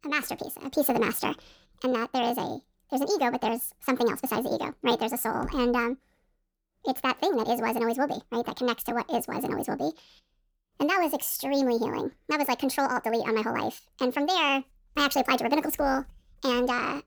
a masterpiece, a piece of the master, and that there is a. There's an ego, but there's something else besides the ego, right? There's a soul. And um, it's that thing that is, was, and always will be, right? That connects to what is, was, and always will be. And that was extremely healing. That was like control, alt, delete on my whole life. And from there, I actually applied to rabbinical school. And uh,